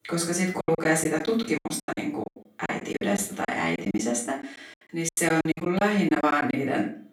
koska sitten kun lukee sitä tutkimusta niin kuin äitiydestä tai äitimisestä, niin se on niin kuin lähinnä vaan niiden